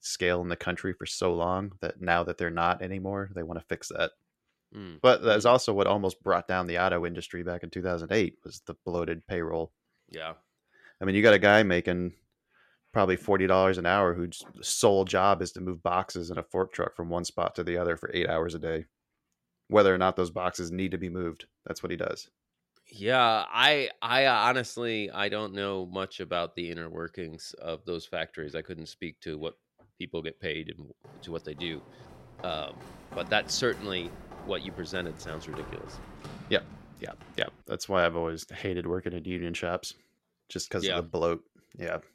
scale in the country for so long that now that they're not anymore, they want to fix that. But that's also what almost brought down the auto industry back in two thousand eight was the bloated payroll. Yeah, I mean, you got a guy making probably forty dollars an hour, whose sole job is to move boxes in a fork truck from one spot to the other for eight hours a day, whether or not those boxes need to be moved. That's what he does. Yeah, I, I honestly, I don't know much about the inner workings of those factories. I couldn't speak to what people get paid and to what they do. Um, but that certainly. What you presented sounds ridiculous. Yeah, yeah, yeah. That's why I've always hated working at union shops, just because yeah. of the bloat.